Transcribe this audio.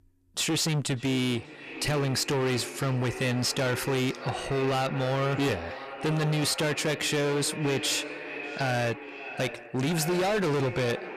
sure seem to be telling stories from within Starfleet a whole lot more yeah. than the new Star Trek shows, which. Uh, like leaves the yard a little bit